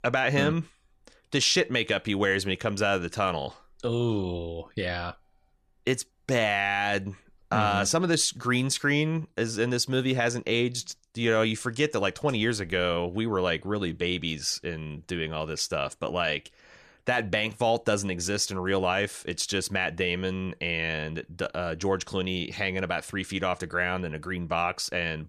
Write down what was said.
about him? Mm. The shit makeup he wears when he comes out of the tunnel. Oh yeah, it's bad. Uh, mm-hmm. Some of this green screen is in this movie hasn't aged. You know, you forget that like 20 years ago we were like really babies in doing all this stuff. But like that bank vault doesn't exist in real life. It's just Matt Damon and uh, George Clooney hanging about three feet off the ground in a green box, and